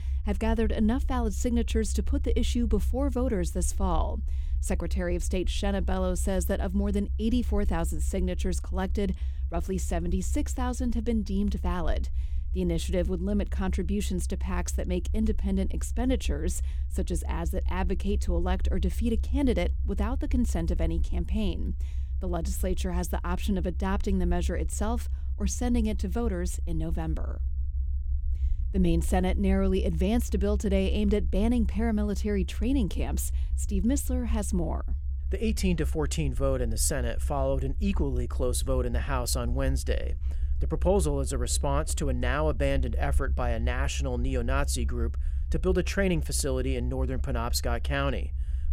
have gathered enough valid signatures to put the issue before voters this fall secretary of state Shana Bellow says that of more than 84,000 signatures collected roughly 76,000 have been deemed valid the initiative would limit contributions to PACs that make independent expenditures, such as ads that advocate to elect or defeat a candidate without the consent of any campaign. The legislature has the option of adopting the measure itself or sending it to voters in November. The Maine Senate narrowly advanced a bill today aimed at banning paramilitary training camps. Steve Missler has more. The 18 to 14 vote in the Senate followed an equally close vote in the House on Wednesday. The proposal is a response to a now abandoned effort by a national neo Nazi group to build a training facility in northern Penobscot County.